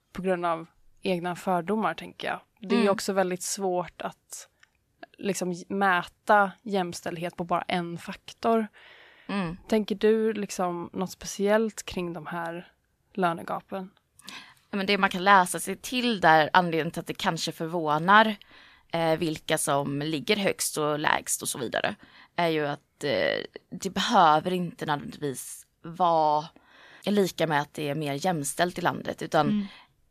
på grund av egna fördomar, tänker jag. Det är också väldigt svårt att liksom mäta jämställdhet på bara en faktor. Mm. Tänker du liksom något speciellt kring de här lönegapen? Men det man kan läsa sig till där, anledningen till att det kanske förvånar eh, vilka som ligger högst och lägst och så vidare, är ju att eh, det behöver inte nödvändigtvis vara lika med att det är mer jämställt i landet, utan mm.